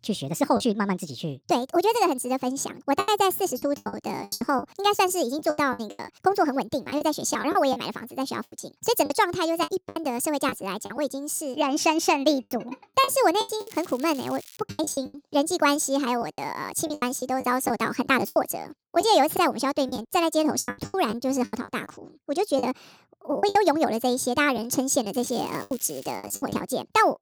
去学的，是后续慢慢自己去。对，我觉得这个很值得分享。我大概在四十出头的时候，应该算是已经做到那个工作很稳定嘛，因为在学校，然后我也买了房子在学校附近，所以整个状态就是在一般的社会价值来讲，我已经是人生胜利组。但是我内心很苦闷诶、欸，我不开心，人际关系还有我的亲密关系都遭受到很大的挫折。我记得有一次在我们学校对面站在街头上，突然就是嚎啕大哭。我就觉得我，我我都拥有了这一些，大家人称羡的这些呃物质的生活条件，但我。